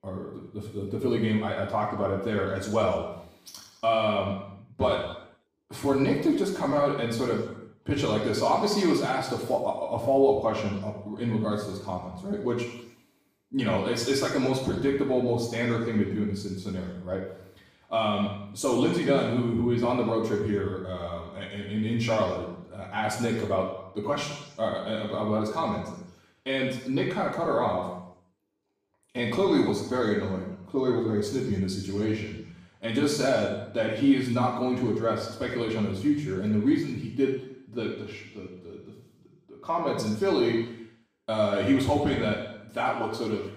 or the, the, the philly game I, I talked about it there as well um, but for nick to just come out and sort of Picture like this. So obviously he was asked a, fo- a follow up question in regards to his comments, right? Which you know it's it's like the most predictable, most standard thing to do in this scenario, right? Um, so Lindsey Dunn, who who is on the road trip here and um, in, in Charlotte, uh, asked Nick about the question uh, about his comments, and Nick kind of cut her off, and clearly was very annoyed. Clearly was very snippy in this situation, and just said that he is not going to address speculation on his future, and the reason he did. The the, sh- the the the the comments in Philly uh, he was hoping that that would sort of